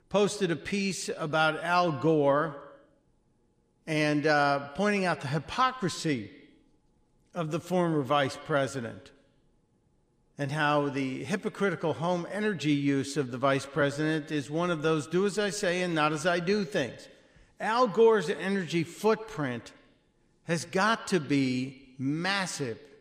posted a piece about Al Gore and uh, pointing out the hypocrisy of the former vice president and how the hypocritical home energy use of the vice president is one of those do as I say and not as I do things. Al Gore's energy footprint has got to be massive